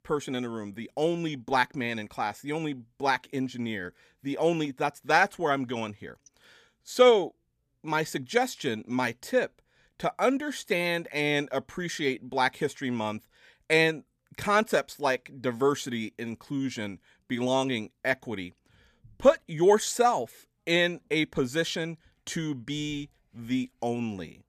person in the room. The only black man in class. The only black engineer. The only that's that's where I'm going here. So my suggestion, my tip to understand and appreciate Black History Month, and Concepts like diversity, inclusion, belonging, equity. Put yourself in a position to be the only.